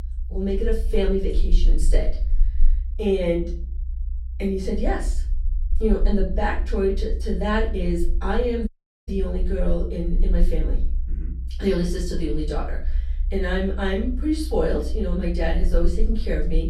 We'll make it a family vacation instead. And and he said yes. You know, and the back story to, to that is I am the only girl in in my family, mm-hmm. the only sister, the only daughter. And I'm, I'm pretty spoiled. you know, my dad has always taken care of me,